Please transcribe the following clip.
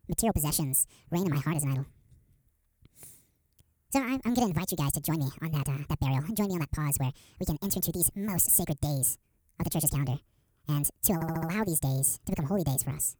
material possessions reign in my heart as an idol. So I I'm gonna invite you guys to join me on that uh, that burial and join me on that pause where we can enter into these most sacred days of the church's calendar. And to allow these days to become holy days for us,